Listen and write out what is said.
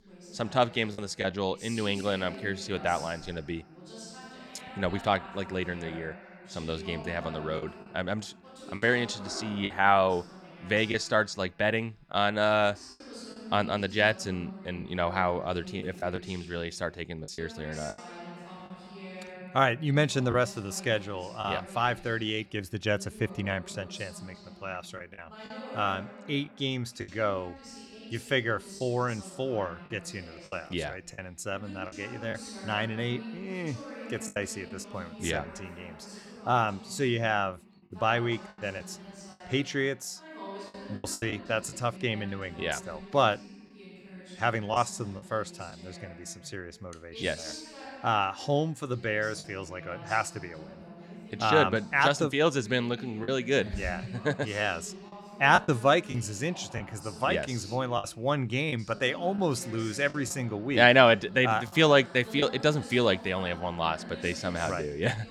Some tough games on the schedule in New England. I'm curious to see what that line's going to be. You know, we've talked like later in the year some of those games they have on the road. I'm I'm, I'm very interested to see how. Vegas starts like betting on uh on on the Jets and and you know how other team if other team's really start taking them seriously or not. All right, you mentioned the rest of the schedule. Um yeah. 538 gives the Jets a 59% chance of making the playoffs right now. Um 8 games to go. You figure 4 and 4 gets you into the playoffs, yeah. right? 10 and 7, that'll get you there. 9 and 8 eh, gets dicey at this point with yeah. 17 games. Um so you have the bye week, then it's Patriots We'll see. That's a tough game in New England yeah. still. But having lost to them the first time, there's going to be some serious motivation yes. there. Uh, home for the Bears feels like it has to be a win. It should, um, but Justin the- Fields has been looking really good. Yeah, he has. At the Vikings is interesting because the Vikings yes. have only lost one game, but they almost lose every single week. Yeah, I know. It, they uh, feel like they feel it doesn't feel like they only have one loss, but they somehow right. do. Yeah,